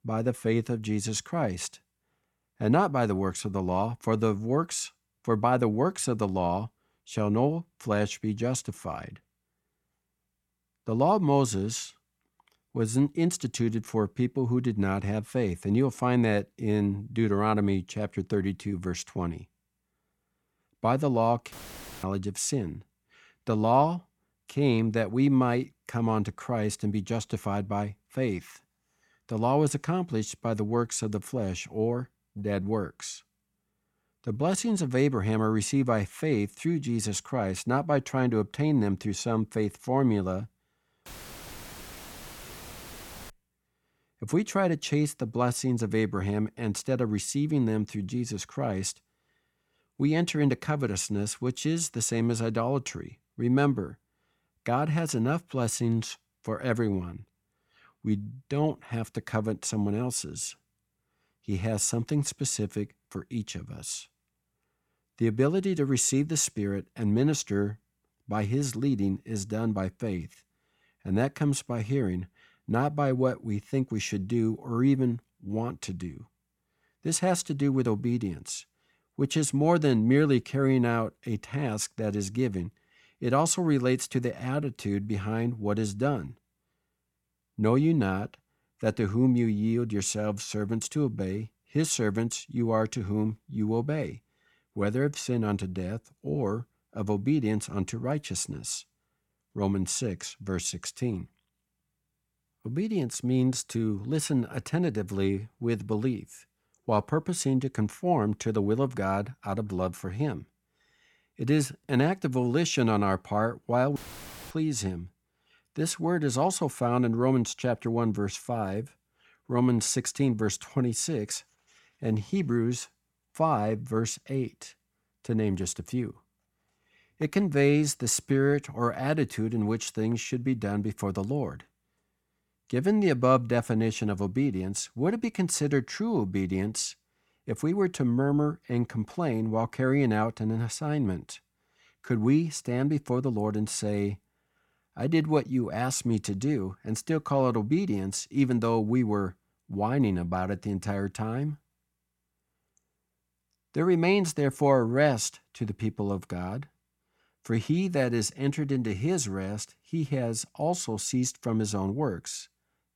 by the faith of Jesus Christ, and not by the works of the law, for the works for by the works of the law shall no flesh be justified. The law of Moses was instituted for people who did not have faith, and you'll find that in Deuteronomy chapter 32, verse 20. By the law came knowledge of sin. The law came that we might come unto Christ and be justified by faith. The law was accomplished by the works of the flesh or dead works. The blessings of Abraham are received by faith through Jesus Christ, not by trying to obtain them through some faith formula. If we try to chase the blessings of Abraham instead of receiving them through Jesus Christ, we enter into covetousness, which is the same as idolatry. Remember, God has enough blessings for everyone. We don't have to covet someone else's, He has something specific for each of us. The ability to receive the Spirit and minister by His leading is done by faith. And that comes by hearing, not by what we think we should do or even want to do. This has to do with obedience, which is more than merely carrying out a task that is given, it also relates to the attitude behind what is done. Know you not that to whom you yield yourselves servants to obey, his servants you are to whom you obey, whether of sin unto death or of obedience unto righteousness? Romans six verse sixteen. Obedience means to listen attentively with belief, while purposing to conform to the will of God out of love for Him. It is an act of volition on our part while we please Him. This word is also found in Romans chapter one verse five, Romans sixteen, verse twenty six, and Hebrews five verse eight, to name just a few. It conveys the spirit or attitude in which things should be done before the Lord. Given the above definition of obedience, would it be considered true obedience if we were to murmur and complain while carrying out an assignment? Could we stand before the Lord and say, I did what you asked me to do, and still call it obedience even though we were whining about it the entire time? There remains, therefore, rest to the people of God. For he that is entered into his rest he has also ceased from his own works